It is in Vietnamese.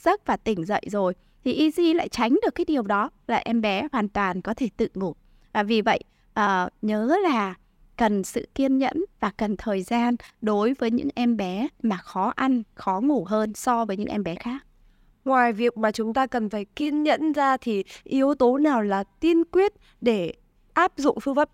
giấc và tỉnh dậy rồi. Thì Easy lại tránh được cái điều đó là em bé hoàn toàn có thể tự ngủ. và Vì vậy uh, nhớ là cần sự kiên nhẫn và cần thời gian đối với những em bé mà khó ăn, khó ngủ hơn so với những em bé khác. Ngoài việc mà chúng ta cần phải kiên nhẫn ra thì yếu tố nào là tiên quyết để áp dụng phương pháp